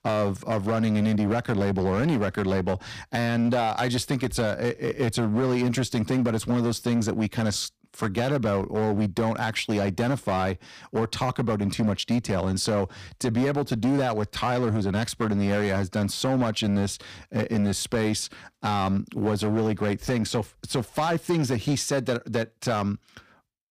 of of running an indie record label or any record label, and uh, I just think it's a it, it's a really interesting thing. But it's one of those things that we kind of forget about, or we don't actually identify or talk about in too much detail. And so, to be able to do that with Tyler, who's an expert in the area, has done so much in this in this space, um, was a really great thing. So, so five things that he said that that. Um,